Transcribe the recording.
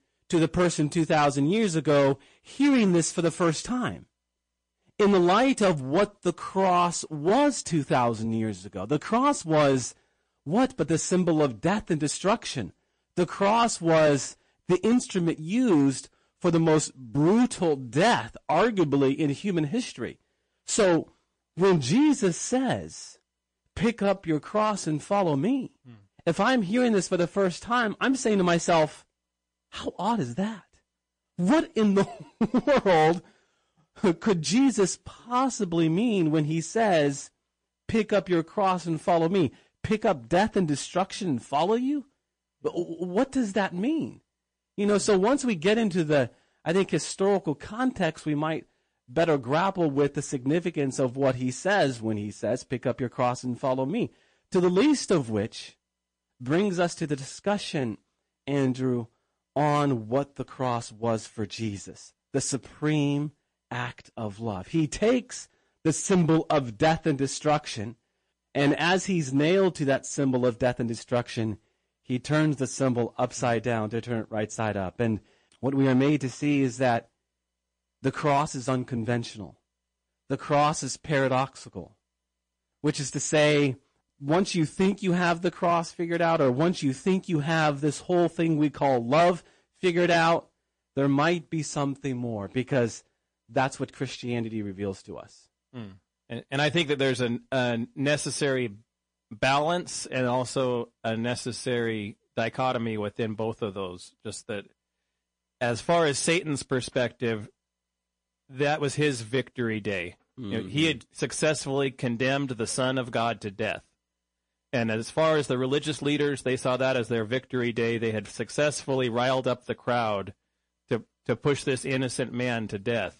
to the person 2,000 years ago hearing this for the first time? In the light of what the cross was 2,000 years ago, the cross was what but the symbol of death and destruction. The cross was. The instrument used for the most brutal death, arguably, in human history. So when Jesus says, Pick up your cross and follow me, hmm. if I'm hearing this for the first time, I'm saying to myself, How odd is that? What in the world could Jesus possibly mean when he says, Pick up your cross and follow me? Pick up death and destruction and follow you? What does that mean? You know, so once we get into the, I think, historical context, we might better grapple with the significance of what he says when he says, Pick up your cross and follow me. To the least of which brings us to the discussion, Andrew, on what the cross was for Jesus, the supreme act of love. He takes the symbol of death and destruction, and as he's nailed to that symbol of death and destruction, he turns the symbol upside down to turn it right side up and what we are made to see is that the cross is unconventional the cross is paradoxical which is to say once you think you have the cross figured out or once you think you have this whole thing we call love figured out there might be something more because that's what christianity reveals to us mm. and, and i think that there's a uh, necessary balance and also a necessary dichotomy within both of those just that as far as Satan's perspective that was his victory day mm-hmm. you know, he had successfully condemned the Son of God to death and as far as the religious leaders they saw that as their victory day they had successfully riled up the crowd to to push this innocent man to death